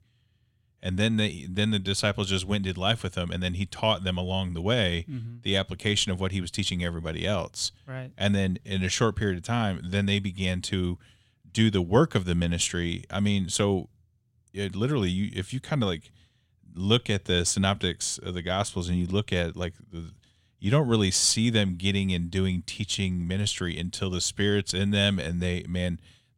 and then they then the disciples just went and did life with him, and then he taught them along the way mm-hmm. the application of what he was teaching everybody else. Right, and then in a short period of time, then they began to do the work of the ministry. I mean, so. Yeah, literally. You, if you kind of like, look at the synoptics of the gospels, and you look at like the, you don't really see them getting and doing teaching ministry until the spirits in them, and they, man,